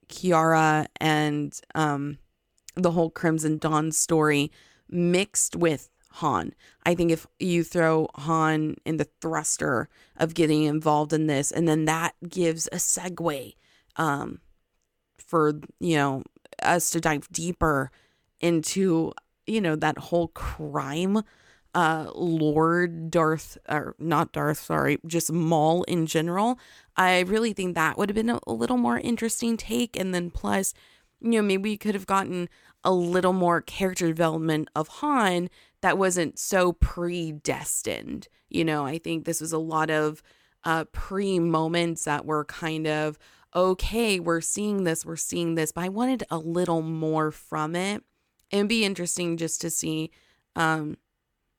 kiara and um, the whole crimson dawn story mixed with han i think if you throw han in the thruster of getting involved in this and then that gives a segue um, for you know us to dive deeper into you know that whole crime uh, Lord Darth, or not Darth, sorry, just Maul in general. I really think that would have been a, a little more interesting take. And then plus, you know, maybe we could have gotten a little more character development of Han that wasn't so predestined. You know, I think this was a lot of, uh, pre-moments that were kind of, okay, we're seeing this, we're seeing this, but I wanted a little more from it. It'd be interesting just to see, um,